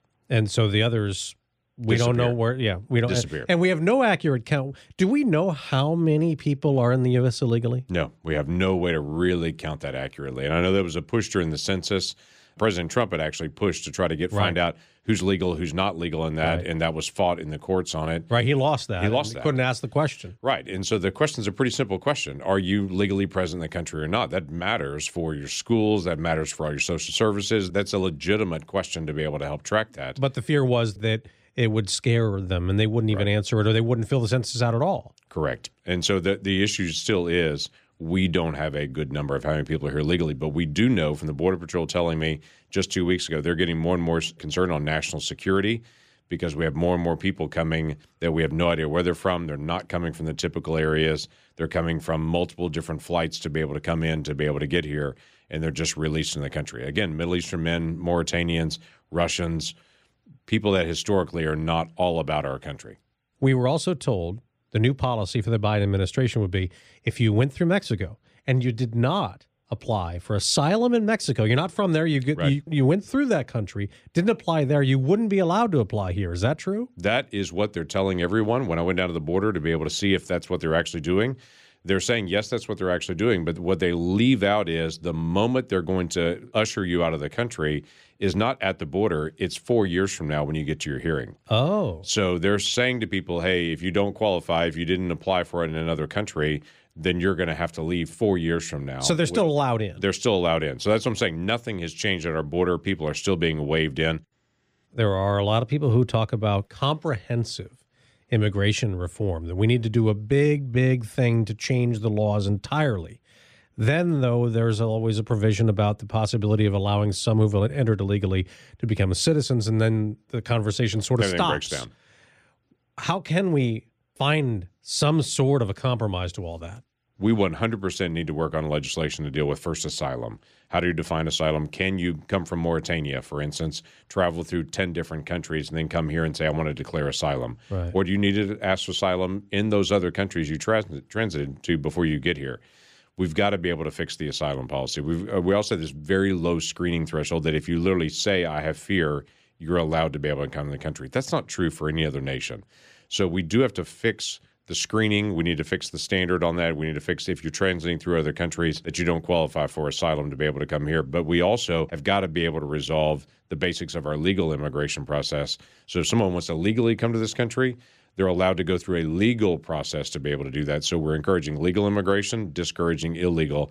and so the others we disappear. don't know where, yeah. We don't disappear, and we have no accurate count. Do we know how many people are in the U.S. illegally? No, we have no way to really count that accurately. And I know there was a push during the census. President Trump had actually pushed to try to get right. find out who's legal, who's not legal, in that, right. and that was fought in the courts on it. Right, he lost that. He lost that. Couldn't ask the question. Right, and so the question's is a pretty simple question: Are you legally present in the country or not? That matters for your schools. That matters for all your social services. That's a legitimate question to be able to help track that. But the fear was that. It would scare them and they wouldn't even right. answer it or they wouldn't fill the census out at all. Correct. And so the the issue still is we don't have a good number of how people here legally, but we do know from the Border Patrol telling me just two weeks ago they're getting more and more concerned on national security because we have more and more people coming that we have no idea where they're from. They're not coming from the typical areas, they're coming from multiple different flights to be able to come in to be able to get here, and they're just released in the country. Again, Middle Eastern men, Mauritanians, Russians people that historically are not all about our country. We were also told the new policy for the Biden administration would be if you went through Mexico and you did not apply for asylum in Mexico, you're not from there, you, get, right. you you went through that country, didn't apply there, you wouldn't be allowed to apply here. Is that true? That is what they're telling everyone. When I went down to the border to be able to see if that's what they're actually doing, they're saying yes that's what they're actually doing but what they leave out is the moment they're going to usher you out of the country is not at the border it's four years from now when you get to your hearing oh so they're saying to people hey if you don't qualify if you didn't apply for it in another country then you're going to have to leave four years from now so they're still With, allowed in they're still allowed in so that's what i'm saying nothing has changed at our border people are still being waived in there are a lot of people who talk about comprehensive Immigration reform, that we need to do a big, big thing to change the laws entirely. Then, though, there's always a provision about the possibility of allowing some who have entered illegally to become a citizens, and then the conversation sort of stops. How can we find some sort of a compromise to all that? We 100% need to work on legislation to deal with first asylum. How do you define asylum? Can you come from Mauritania, for instance, travel through 10 different countries and then come here and say, I want to declare asylum? What right. do you need to ask for asylum in those other countries you trans- transited to before you get here? We've got to be able to fix the asylum policy. We've, uh, we also have this very low screening threshold that if you literally say, I have fear, you're allowed to be able to come to the country. That's not true for any other nation. So we do have to fix. The screening, we need to fix the standard on that. We need to fix if you're transiting through other countries that you don't qualify for asylum to be able to come here. But we also have got to be able to resolve the basics of our legal immigration process. So if someone wants to legally come to this country, they're allowed to go through a legal process to be able to do that. So we're encouraging legal immigration, discouraging illegal.